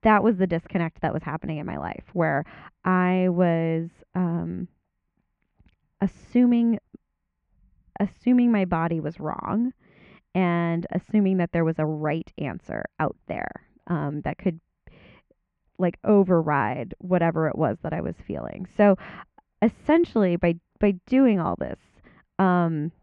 that was the disconnect that was happening in my life where I was um, assuming assuming my body was wrong and assuming that there was a right answer out there um, that could like override whatever it was that i was feeling so essentially by by doing all this um,